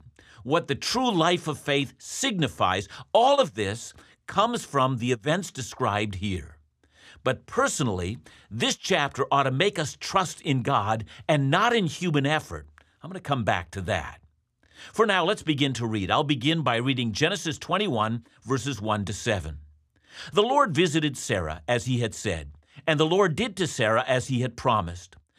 what the true life of faith signifies, all of this comes from the events described here. But personally, this chapter ought to make us trust in God and not in human effort. I'm going to come back to that. For now, let's begin to read. I'll begin by reading Genesis 21, verses 1 to 7. The Lord visited Sarah, as he had said, and the Lord did to Sarah as he had promised.